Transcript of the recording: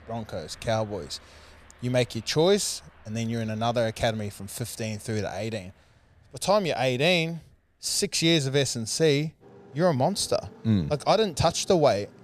Broncos, Cowboys. You make your choice, and then you're in another academy from 15 through to 18. By the time you're 18, six years of SNC, you're a monster. Mm. Like I didn't touch the weight.